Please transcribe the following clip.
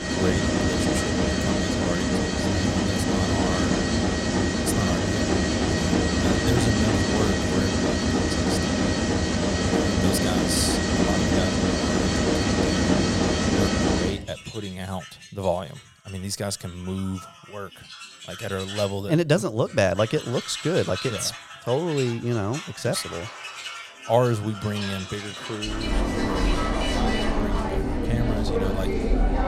great relationship with the companies that already exist. Right. You know, that's, not our, that's not our deal you know uh, there's enough work for everybody to exist you know and those guys a lot of the guys in our region can do they're great at putting out the volume i mean these guys can move work like at our level that, and it doesn't look bad like it looks good like it's yeah. totally you know acceptable Just ours we bring in bigger crews we bring in bigger lights we bring in bigger cameras you know like